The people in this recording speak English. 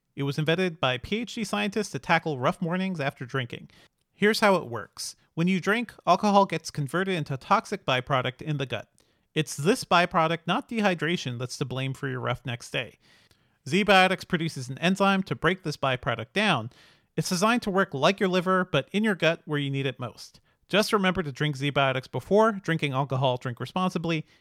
It was invented by PhD scientists to tackle rough mornings after drinking. Here's how it works. When you drink, alcohol gets converted into a toxic byproduct in the gut. It's this byproduct, not dehydration, that's to blame for your rough next day. Z produces an enzyme to break this byproduct down. It's designed to work like your liver, but in your gut where you need it most. Just remember to drink Z before drinking alcohol, drink responsibly,